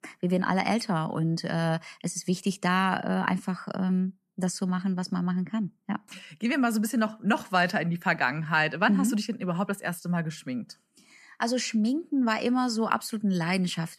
wir werden alle älter und äh, es ist wichtig da äh, einfach ähm, das zu machen, was man machen kann. Ja. Gehen wir mal so ein bisschen noch noch weiter in die Vergangenheit. Wann mhm. hast du dich denn überhaupt das erste Mal geschminkt? Also Schminken war immer so absolut eine